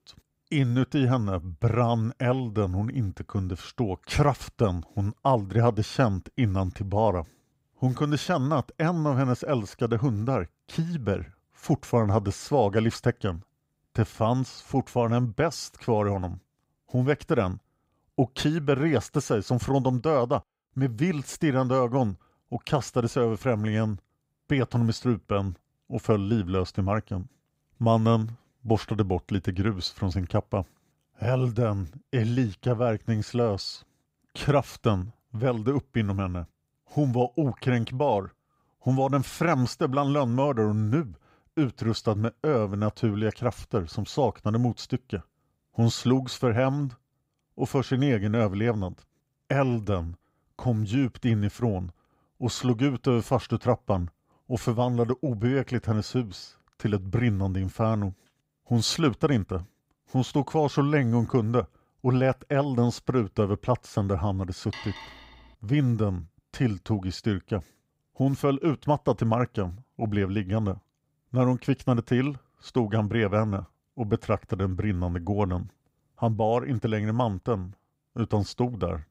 Inuti henne brann elden hon inte kunde förstå. Kraften hon aldrig hade känt innan tillbara. Hon kunde känna att en av hennes älskade hundar, Kiber, fortfarande hade svaga livstecken. Det fanns fortfarande en best kvar i honom. Hon väckte den och Kiber reste sig som från de döda med vilt stirrande ögon och kastade sig över främlingen, bet honom i strupen och föll livlöst i marken. Mannen borstade bort lite grus från sin kappa. Elden är lika verkningslös. Kraften välde upp inom henne. Hon var okränkbar, hon var den främste bland lönnmördare och nu utrustad med övernaturliga krafter som saknade motstycke. Hon slogs för hämnd och för sin egen överlevnad. Elden kom djupt inifrån och slog ut över farstutrappan och förvandlade obevekligt hennes hus till ett brinnande inferno. Hon slutade inte, hon stod kvar så länge hon kunde och lät elden spruta över platsen där han hade suttit. Vinden tilltog i styrka. Hon föll utmattad till marken och blev liggande. När hon kvicknade till stod han bredvid henne och betraktade den brinnande gården. Han bar inte längre manteln utan stod där